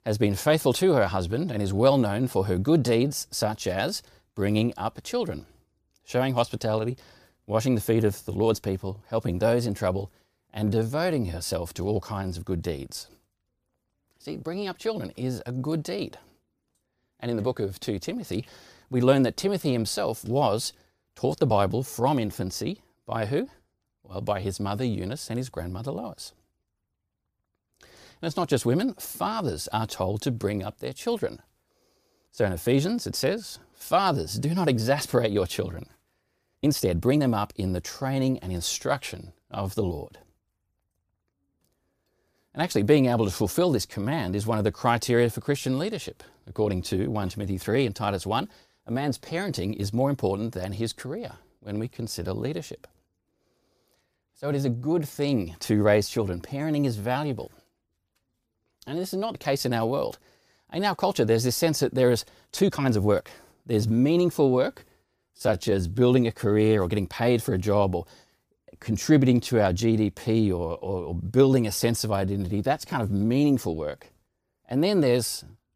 Has been faithful to her husband and is well known for her good deeds, such as bringing up children, showing hospitality, washing the feet of the Lord's people, helping those in trouble, and devoting herself to all kinds of good deeds. See, bringing up children is a good deed. And in the book of 2 Timothy, we learn that Timothy himself was taught the Bible from infancy by who? Well, by his mother Eunice and his grandmother Lois. And it's not just women, fathers are told to bring up their children. So in Ephesians, it says, Fathers, do not exasperate your children. Instead, bring them up in the training and instruction of the Lord. And actually, being able to fulfill this command is one of the criteria for Christian leadership. According to 1 Timothy 3 and Titus 1, a man's parenting is more important than his career when we consider leadership. So it is a good thing to raise children, parenting is valuable and this is not the case in our world. in our culture, there's this sense that there is two kinds of work. there's meaningful work, such as building a career or getting paid for a job or contributing to our gdp or, or, or building a sense of identity. that's kind of meaningful work. and then there's